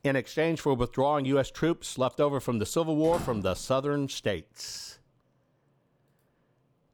in exchange for withdrawing US troops left over from the Civil War from the southern states.